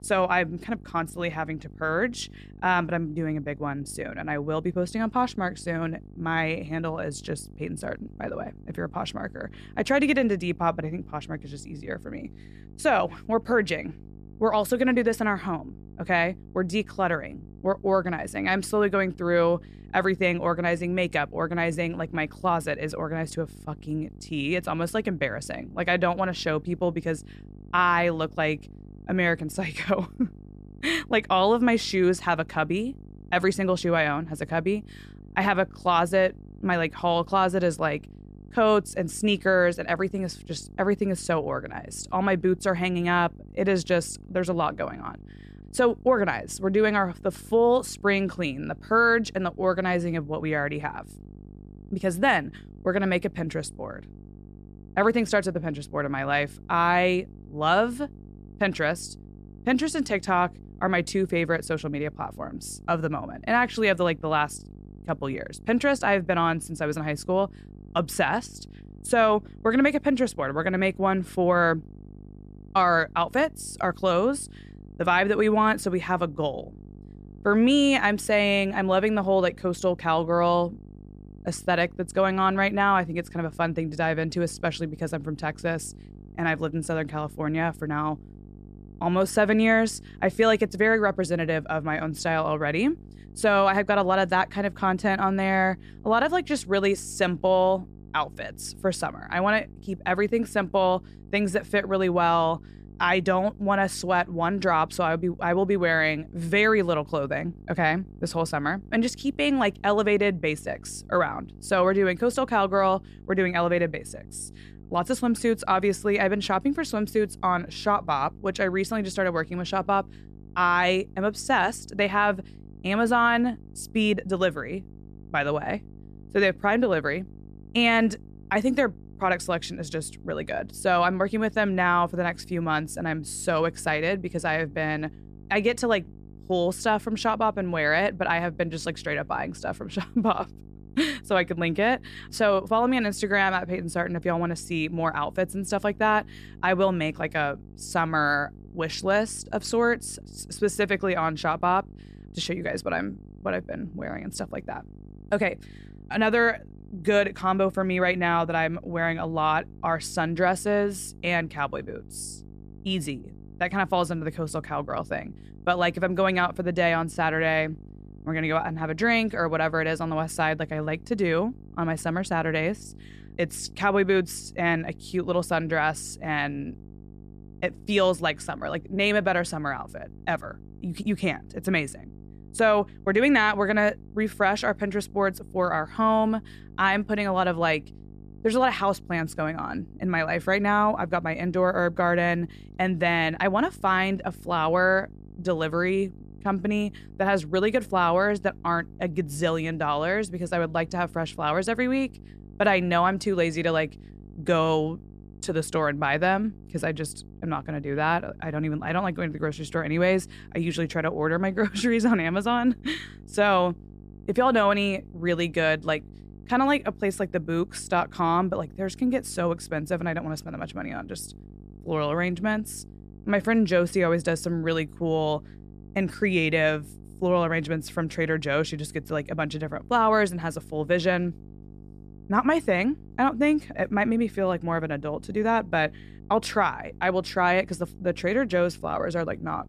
So I'm kind of constantly having to purge, um, but I'm doing a big one soon and I will be posting on Poshmark soon. My handle is just Peyton Sardin, by the way, if you're a Poshmarker. I tried to get into Depop, but I think Poshmark is just easier for me. So we're purging. We're also gonna do this in our home, okay? We're decluttering, we're organizing. I'm slowly going through everything organizing makeup, organizing like my closet is organized to a fucking T. It's almost like embarrassing. Like I don't wanna show people because. I look like American psycho. like all of my shoes have a cubby. Every single shoe I own has a cubby. I have a closet. My like hall closet is like coats and sneakers and everything is just everything is so organized. All my boots are hanging up. It is just there's a lot going on. So organized. We're doing our the full spring clean, the purge and the organizing of what we already have. Because then we're going to make a Pinterest board Everything starts at the Pinterest board in my life. I love Pinterest. Pinterest and TikTok are my two favorite social media platforms of the moment. And actually of the like the last couple years. Pinterest, I've been on since I was in high school, obsessed. So we're gonna make a Pinterest board. We're gonna make one for our outfits, our clothes, the vibe that we want. So we have a goal. For me, I'm saying I'm loving the whole like coastal cowgirl. Aesthetic that's going on right now. I think it's kind of a fun thing to dive into, especially because I'm from Texas and I've lived in Southern California for now almost seven years. I feel like it's very representative of my own style already. So I have got a lot of that kind of content on there, a lot of like just really simple outfits for summer. I want to keep everything simple, things that fit really well. I don't want to sweat one drop, so I'll be I will be wearing very little clothing. Okay, this whole summer, and just keeping like elevated basics around. So we're doing coastal cowgirl, we're doing elevated basics, lots of swimsuits. Obviously, I've been shopping for swimsuits on Shopbop, which I recently just started working with Shopbop. I am obsessed. They have Amazon speed delivery, by the way, so they have Prime delivery, and I think they're. Product selection is just really good, so I'm working with them now for the next few months, and I'm so excited because I have been, I get to like pull stuff from Shopbop and wear it, but I have been just like straight up buying stuff from Shopbop, so I could link it. So follow me on Instagram at Peyton Sartain if y'all want to see more outfits and stuff like that. I will make like a summer wish list of sorts, specifically on Shopbop, to show you guys what I'm what I've been wearing and stuff like that. Okay, another. Good combo for me right now that I'm wearing a lot are sundresses and cowboy boots. Easy. That kind of falls under the coastal cowgirl thing. But like if I'm going out for the day on Saturday, we're gonna go out and have a drink or whatever it is on the west side. Like I like to do on my summer Saturdays, it's cowboy boots and a cute little sundress, and it feels like summer. Like name a better summer outfit ever. You you can't. It's amazing. So, we're doing that. We're going to refresh our Pinterest boards for our home. I'm putting a lot of like there's a lot of house plants going on in my life right now. I've got my indoor herb garden and then I want to find a flower delivery company that has really good flowers that aren't a gazillion dollars because I would like to have fresh flowers every week, but I know I'm too lazy to like go to the store and buy them because i just i'm not going to do that i don't even i don't like going to the grocery store anyways i usually try to order my groceries on amazon so if y'all know any really good like kind of like a place like the books.com but like theirs can get so expensive and i don't want to spend that much money on just floral arrangements my friend josie always does some really cool and creative floral arrangements from trader joe she just gets like a bunch of different flowers and has a full vision not my thing i don't think it might make me feel like more of an adult to do that but i'll try i will try it because the, the trader joe's flowers are like not